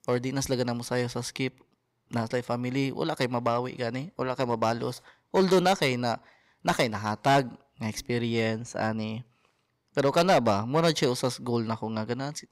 or di ng mo sayaw sa skip na sa family wala kay mabawi gani wala kay mabalos although na kay na, na kay nahatag nga experience ani pero kana ba? Muna siya usas goal na ko nga. Ganang,